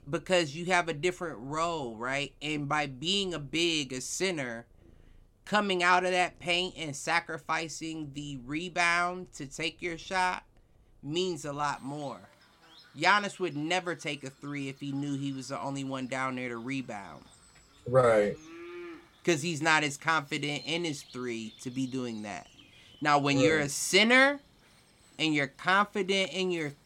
Because you have a different role, right? And by being a big, a center, coming out of that paint and sacrificing the rebound to take your shot means a lot more. Giannis would never take a three if he knew he was the only one down there to rebound. Right. Because he's not as confident in his three to be doing that. Now, when right. you're a center and you're confident in your